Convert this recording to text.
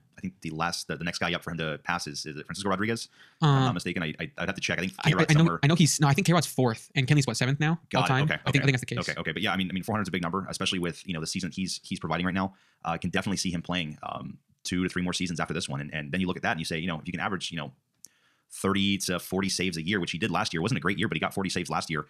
I think the last the, the next guy up for him to pass is is it Francisco Rodriguez. Uh, if I'm not mistaken. I I would have to check. I think Rod's I, I, somewhere. I know, he, I know he's no. I think Rod's fourth, and Kenley's what seventh now got All time. it. Okay. okay. I think I think that's the case. Okay. Okay. But yeah, I mean, I mean 400 is a big number, especially with, you know, the season he's he's providing right now. Uh can definitely see him playing um two to three more seasons after this one and and then you look at that and you say, you know, if you can average, you know, 30 to 40 saves a year, which he did last year, it wasn't a great year, but he got 40 saves last year.